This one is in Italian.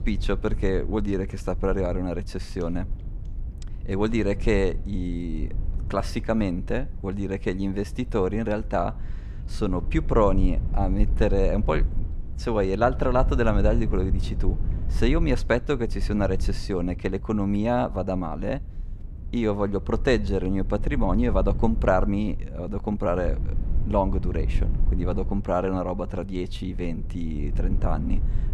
perché vuol dire che sta per arrivare una recessione. E vuol dire che, i, classicamente, vuol dire che gli investitori in realtà sono più proni a mettere, è un po', se vuoi, è l'altro lato della medaglia di quello che dici tu. Se io mi aspetto che ci sia una recessione, che l'economia vada male, io voglio proteggere il mio patrimonio e vado a comprarmi, vado a comprare long duration, quindi vado a comprare una roba tra 10, 20, 30 anni,